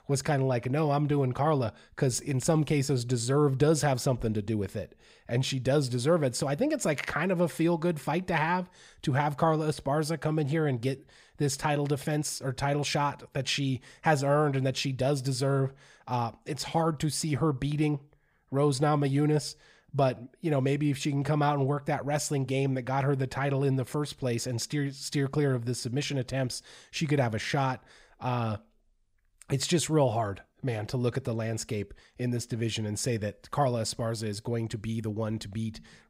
was kind of like, no, I'm doing Carla because, in some cases, deserve does have something to do with it, and she does deserve it. So I think it's like kind of a feel good fight to have to have Carla Esparza come in here and get. This title defense or title shot that she has earned and that she does deserve. Uh, it's hard to see her beating Rose Nama Yunus. But, you know, maybe if she can come out and work that wrestling game that got her the title in the first place and steer steer clear of the submission attempts, she could have a shot. Uh, it's just real hard, man, to look at the landscape in this division and say that Carla Esparza is going to be the one to beat